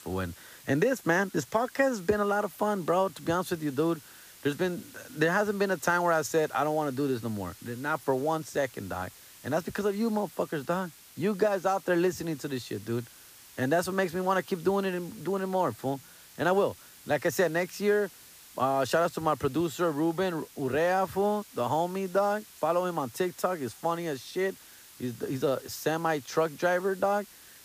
when and, and this man this podcast has been a lot of fun bro to be honest with you dude there's been there hasn't been a time where i said i don't want to do this no more not for one second doc and that's because of you motherfuckers doc you guys out there listening to this shit dude and that's what makes me want to keep doing it and doing it more fool. and i will like i said next year uh, shout out to my producer Ruben Ureafu, the homie, dog. Follow him on TikTok. He's funny as shit. He's, he's a semi truck driver, dog.